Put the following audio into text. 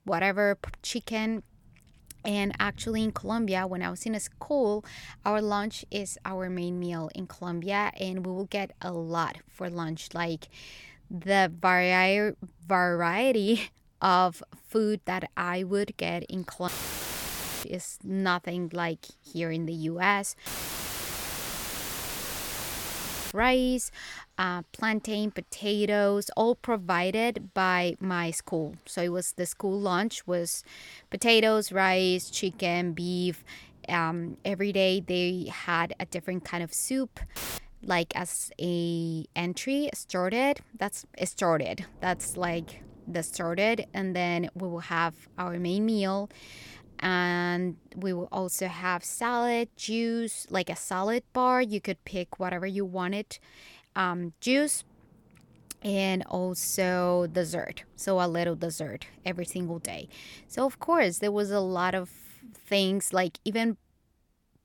whatever, chicken. And actually, in Colombia, when I was in a school, our lunch is our main meal in Colombia, and we will get a lot for lunch, like the var- variety of. Food that I would get in Colombia is nothing like here in the U.S. rice, uh, plantain, potatoes, all provided by my school. So it was the school lunch was potatoes, rice, chicken, beef. Um, every day they had a different kind of soup, like as a entry started. That's it started. That's like desserted the and then we will have our main meal and we will also have salad, juice, like a salad bar, you could pick whatever you wanted, um juice and also dessert, so a little dessert every single day. So of course there was a lot of things like even